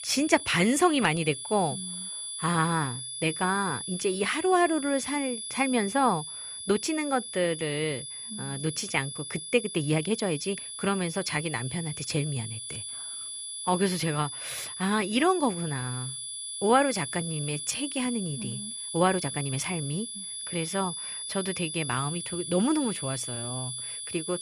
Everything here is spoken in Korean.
진짜 반성이 많이 됐고, 음. 아, 내가 이제 이 하루하루를 살 살면서. 놓치는 것들을 어, 음. 놓치지 않고 그때그때 이야기 해줘야지. 그러면서 자기 남편한테 제일 미안했대. 어, 아, 그래서 제가, 아, 이런 거구나. 오하루 작가님의 책이 하는 일이, 음. 오하루 작가님의 삶이. 음. 그래서 저도 되게 마음이 도... 너무너무 좋았어요. 그리고